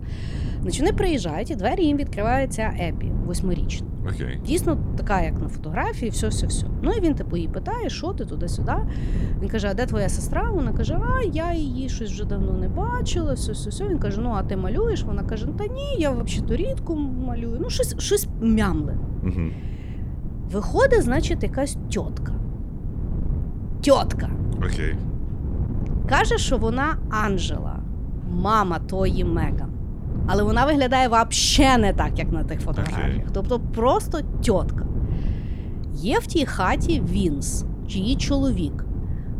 Вони приїжджають, і двері їм Еббі, Ебі, восьмирічна, okay. дійсно, така, як на фотографії, все-все-все. Ну і він типу, її питає, що ти туди-сюди. Він каже: А де твоя сестра? Вона каже: А я її щось вже давно не бачила. все-все-все. Він каже: Ну, а ти малюєш? Вона каже: та ні, я взагалі рідко малюю. Ну, Щось, щось м'ямле. Mm-hmm. Виходить, значить, якась тітка. Тьотка. Окей. Okay. Каже, що вона Анжела. мама тої Меган. Але вона виглядає взагалі не так, як на тих фотографіях. Okay. Тобто, просто тіка. Є в тій хаті Вінс, чиї чоловік.